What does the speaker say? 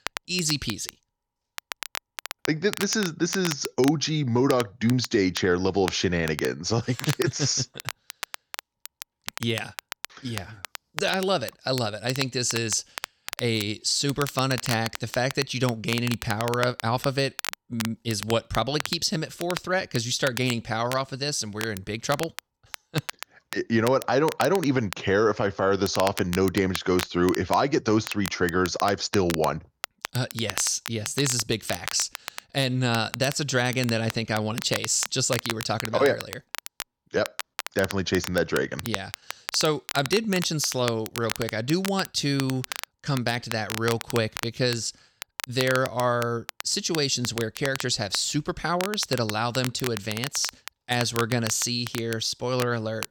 easy peasy like th- this is this is og modoc doomsday chair level of shenanigans like it's yeah yeah i love it i love it i think this is a super fun attack the fact that you don't gain any power of, off of it is what probably keeps him at four threat because you start gaining power off of this and we're in big trouble you know what i don't i don't even care if i fire this off and no damage goes through if i get those three triggers i've still won uh, yes yes this is big facts and uh that's a dragon that i think i want to chase just like you were talking about oh, yeah. earlier yep definitely chasing that dragon yeah so i did mention slow real quick i do want to come back to that real quick because there are situations where characters have superpowers that allow them to advance, as we're gonna see here. Spoiler alert